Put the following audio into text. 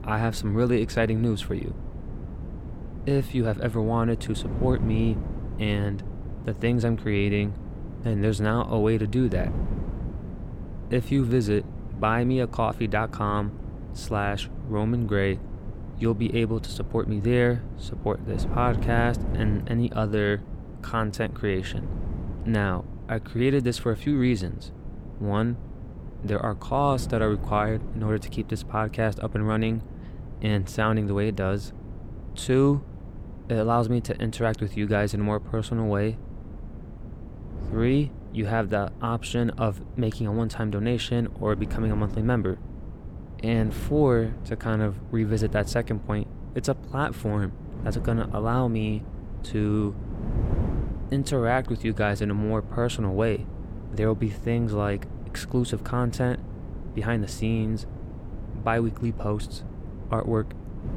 I have some really exciting news for you. If you have ever wanted to support me and the things I'm creating, then there's now a way to do that. If you visit buymeacoffee.com slash Roman Gray, you'll be able to support me there, support this podcast, and any other content creation. Now, I created this for a few reasons. One, there are costs that are required in order to keep this podcast up and running and sounding the way it does. Two it allows me to interact with you guys in a more personal way. Three, you have the option of making a one time donation or becoming a monthly member. And four, to kind of revisit that second point, it's a platform that's going to allow me to interact with you guys in a more personal way. There will be things like exclusive content, behind the scenes, bi weekly posts, artwork,